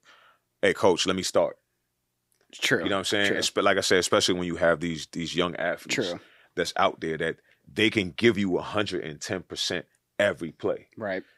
coach let me start true you know what i'm saying but like i said especially when you have these these young athletes true. that's out there that they can give you 110% every play right